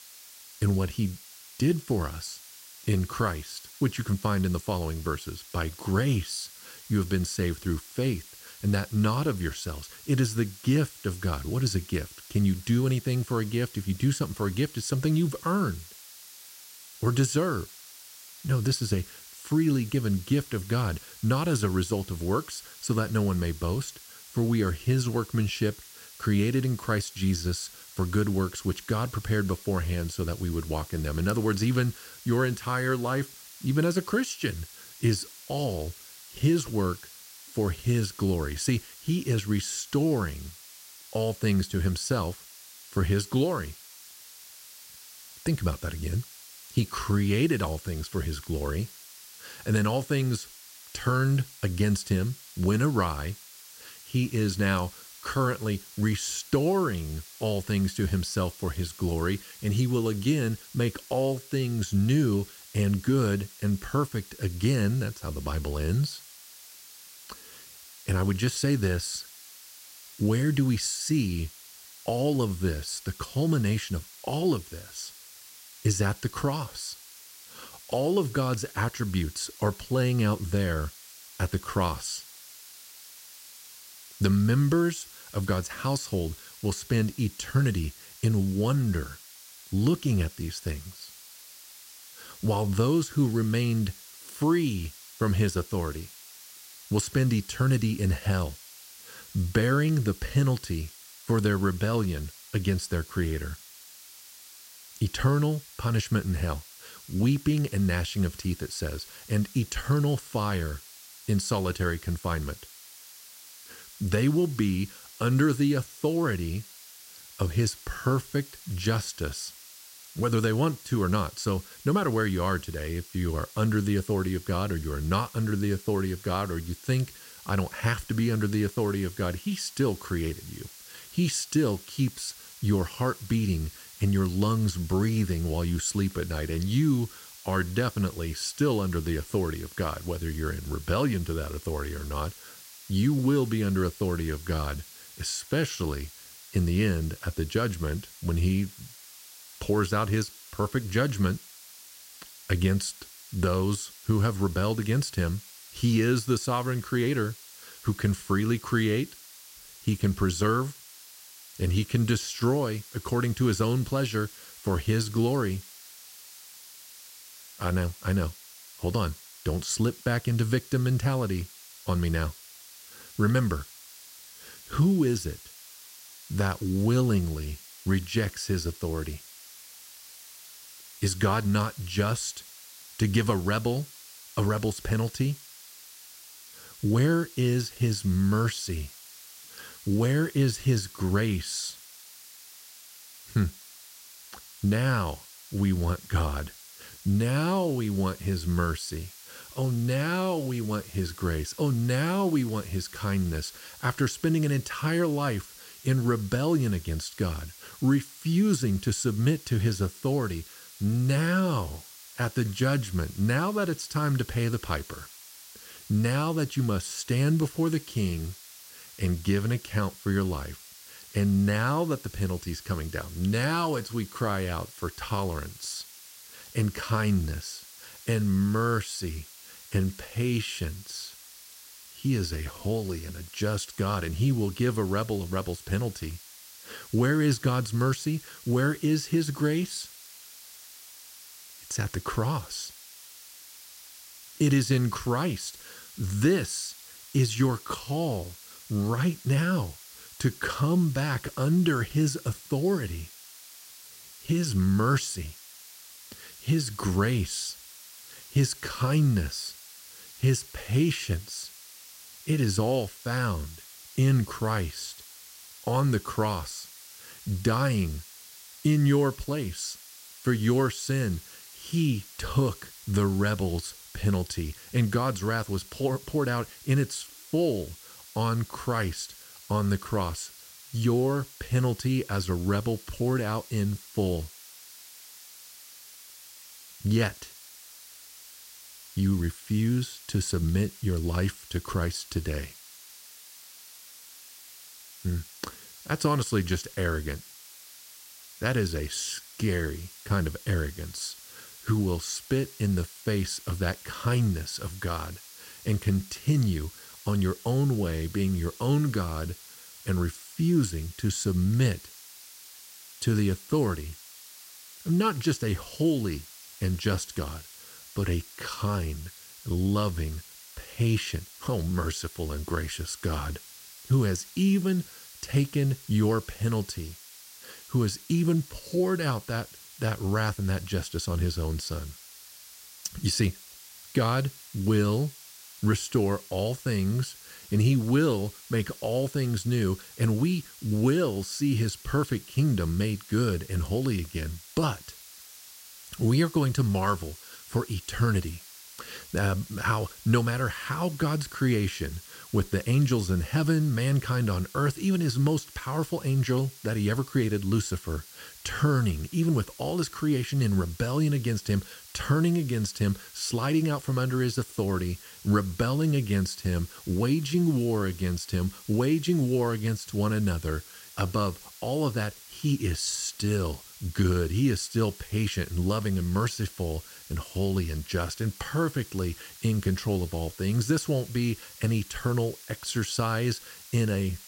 and what He did for us in Christ, which you can find in the following verses. By grace, you have been saved through faith, and that not of yourselves. It is the gift of God. What is a gift? Can you do anything for a gift? If you do something for a gift, it's something you've earned or deserve. No, this is a freely given gift of God, not as a result of works, so that no one may boast. For we are his workmanship, created in Christ Jesus for good works, which God prepared beforehand so that we would walk in them. In other words, even your entire life, even as a Christian, is all his work for his glory. See, he is restoring all things to himself for his glory. Think about that again. He created all things for his glory, and then all things turned against him, went awry. He is now currently restoring all things to himself for his glory, and he will again make all things new and good and perfect again. That's how the Bible ends. And I would just say this where do we see all of this, the culmination of all of this? Is at the cross. All of God's attributes are playing out there at the cross. The members of God's household will spend eternity in wonder looking at these things, while those who remained free from his authority will spend eternity in hell bearing the penalty for their rebellion against their Creator. Eternal punishment in hell, weeping and gnashing of teeth, it says, and eternal fire in solitary confinement. They will be under the authority of his perfect justice, whether they want to or not. So, no matter where you are today, if you are under the authority of God, or you are not under the authority of God, or you think I don't have to be under the authority of God, he still created you he still keeps your heart beating and your lungs breathing while you sleep at night and you are definitely still under the authority of god whether you're in rebellion to that authority or not you will be under authority of god especially in the end at the judgment when he pours out his perfect judgment against those who have rebelled against him he is the sovereign creator who can freely create he can preserve and he can destroy according to his own pleasure for his glory. I know, I know. Hold on. Don't slip back into victim mentality on me now. Remember, who is it that willingly rejects his authority? Is God not just to give a rebel a rebel's penalty? Where is his mercy? Where is his grace? Hmm. Now we want God. Now we want his mercy. Oh, now we want his grace. Oh, now we want his kindness. After spending an entire life in rebellion against God, refusing to submit to his authority, now at the judgment, now that it's time to pay the piper, now that you must stand before the king. And give an account for your life. And now that the penalty is coming down, now as we cry out for tolerance and kindness and mercy and patience, He is a holy and a just God, and He will give a rebel a rebel's penalty. Where is God's mercy? Where is His grace? It's at the cross, it is in Christ. This is your call. Right now, to come back under his authority, his mercy, his grace, his kindness, his patience. It is all found in Christ on the cross, dying in your place for your sin. He took the rebel's penalty, and God's wrath was pour- poured out in its full. On Christ on the cross, your penalty as a rebel poured out in full. Yet, you refuse to submit your life to Christ today. Hmm. That's honestly just arrogant. That is a scary kind of arrogance who will spit in the face of that kindness of God and continue. On your own way, being your own God, and refusing to submit to the authority of not just a holy and just God, but a kind, loving, patient, oh merciful and gracious God, who has even taken your penalty, who has even poured out that that wrath and that justice on his own son. You see, God will. Restore all things, and he will make all things new, and we will see his perfect kingdom made good and holy again. But we are going to marvel for eternity. Uh, how, no matter how God's creation, with the angels in heaven, mankind on earth, even his most powerful angel that he ever created, Lucifer, turning, even with all his creation in rebellion against him, turning against him, sliding out from under his authority, rebelling against him, waging war against him, waging war against one another, above all of that, he is still. Good. He is still patient and loving and merciful and holy and just and perfectly in control of all things. This won't be an eternal exercise in a